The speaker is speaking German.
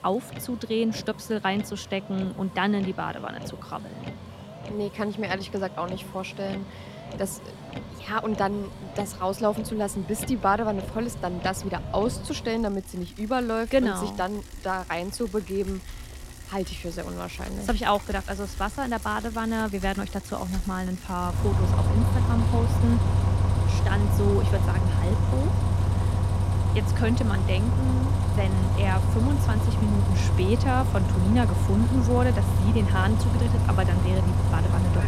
aufzudrehen, Stöpsel reinzustecken und dann in die Badewanne zu krabbeln. Nee, kann ich mir ehrlich gesagt auch nicht vorstellen, dass ja und dann das rauslaufen zu lassen, bis die Badewanne voll ist, dann das wieder auszustellen, damit sie nicht überläuft genau. und sich dann da reinzubegeben halte ich für sehr unwahrscheinlich. Das habe ich auch gedacht. Also das Wasser in der Badewanne. Wir werden euch dazu auch noch mal ein paar Fotos auf Instagram posten. Stand so, ich würde sagen halb hoch. Jetzt könnte man denken, wenn er 25 Minuten später von Tonina gefunden wurde, dass sie den Hahn zugedreht hat. Aber dann wäre die Badewanne